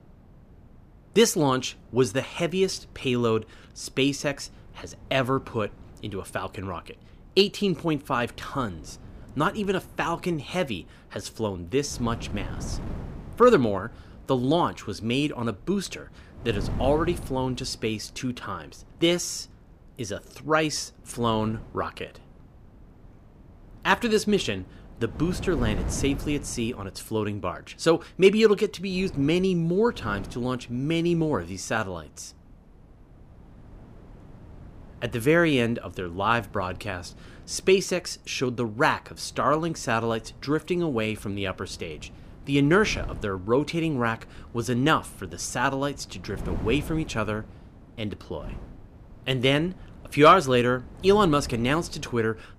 This launch was the heaviest payload SpaceX has ever put into a Falcon rocket, 18.5 tons. Not even a Falcon Heavy has flown this much mass. Furthermore, the launch was made on a booster that has already flown to space 2 times. This is a thrice-flown rocket. After this mission, the booster landed safely at sea on its floating barge. So, maybe it'll get to be used many more times to launch many more of these satellites. At the very end of their live broadcast, SpaceX showed the rack of Starlink satellites drifting away from the upper stage. The inertia of their rotating rack was enough for the satellites to drift away from each other and deploy. And then a few hours later, Elon Musk announced to Twitter